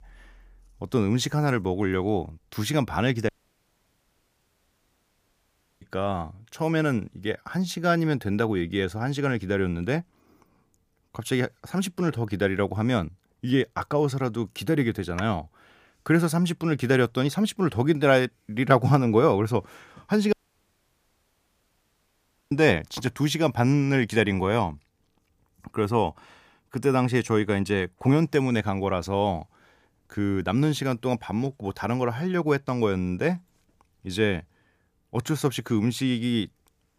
어떤 음식 하나를 먹으려고 두 시간 반을 기다린 길어지니까 처음에는 이게 한 시간이면 된다고 얘기해서 한 시간을 기다렸는데 갑자기 30분을 더 기다리라고 하면 이게 아까워서라도 기다리게 되잖아요. 그래서 30분을 기다렸더니 30분을 더 기다리라고 하는 거예요. 그래서 한 시간 했는데 진짜 두 시간 반을 기다린 거예요. 그래서 그때 당시에 저희가 이제 공연 때문에 간 거라서 그 남는 시간 동안 밥 먹고 뭐 다른 걸 하려고 했던 거였는데 이제 어쩔 수 없이 그 음식이